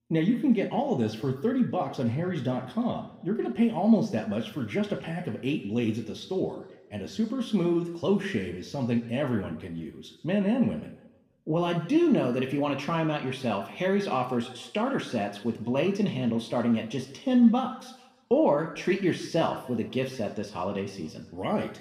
Now, you can get all of this for 30 bucks on Harry's.com. You're going to pay almost that much for just a pack of eight blades at the store. And a super smooth, close shave is something everyone can use, men and women. Well, I do know that if you want to try them out yourself, Harry's offers starter sets with blades and handles starting at just 10 bucks. Or treat yourself with a gift set this holiday season. Right.